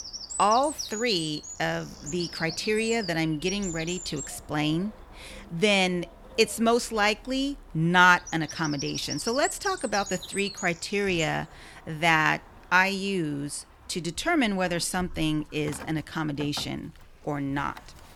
all three of the criteria that I'm getting ready to explain, then It's most likely not an accommodation. So let's talk about the three criteria that I use to determine whether something is an accommodation or not.